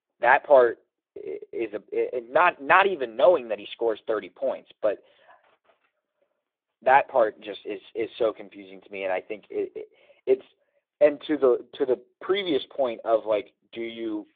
That part is a it, not not even knowing that he scores thirty points, but that part just is is so confusing to me. And I think it, it it's and to the to the previous point of like do you